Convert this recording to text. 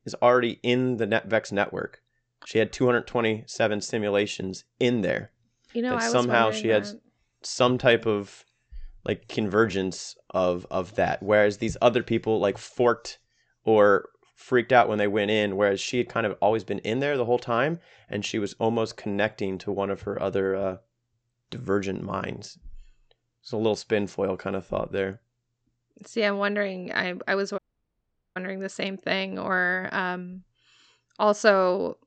is already in the netvex network she had 227 simulations in there you know that I was somehow wondering she that. had some type of like convergence of of that whereas these other people like forked or freaked out when they went in whereas she had kind of always been in there the whole time and she was almost connecting to one of her other uh divergent minds. It's a little spin foil kind of thought there. See, I'm wondering I I was wondering the same thing or um also